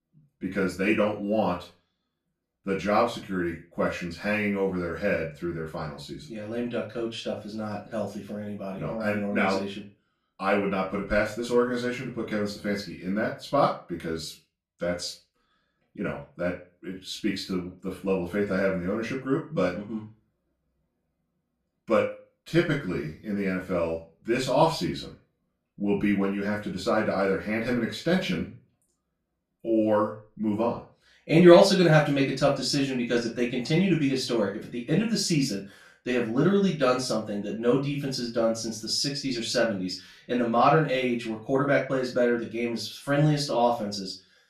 because they don't want the job security questions hanging over their head through their final season. Yeah, lame duck coach stuff is not healthy for anybody in no. an organization. Now, I would not put it past this organization to put Kevin Stefanski in that spot because that's, you know, that it speaks to the level of faith I have in the ownership group. But, mm-hmm. but typically in the NFL, this offseason, Will be when you have to decide to either hand him an extension or move on. And you're also going to have to make a tough decision because if they continue to be historic, if at the end of the season they have literally done something that no defense has done since the 60s or 70s, in the modern age where quarterback play is better, the game is friendliest to offenses,